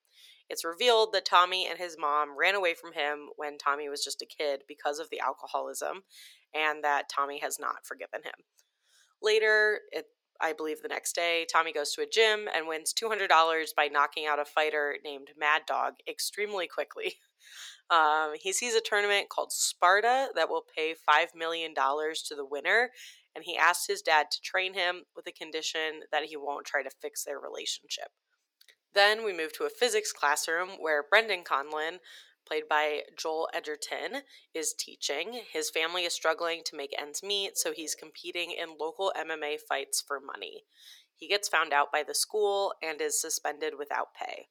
It's revealed that Tommy and his mom ran away from him when Tommy was just a kid because of the alcoholism. And that Tommy has not forgiven him. Later, it, I believe the next day, Tommy goes to a gym and wins $200 by knocking out a fighter named Mad Dog extremely quickly. Um, he sees a tournament called Sparta that will pay $5 million to the winner, and he asks his dad to train him with the condition that he won't try to fix their relationship. Then we move to a physics classroom where Brendan Conlon, played by joel edgerton is teaching his family is struggling to make ends meet so he's competing in local mma fights for money he gets found out by the school and is suspended without pay